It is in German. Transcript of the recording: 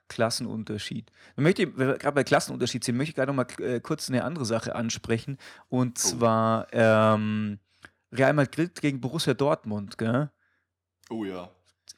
Klassenunterschied. Wenn gerade bei Klassenunterschied ziehen möchte ich gerade noch mal äh, kurz eine andere Sache ansprechen. Und oh. zwar ähm, Real Madrid gegen Borussia Dortmund. Gell? Oh ja.